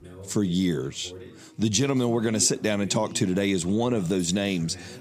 for years. The gentleman we're going to sit down and talk to today is one of those names.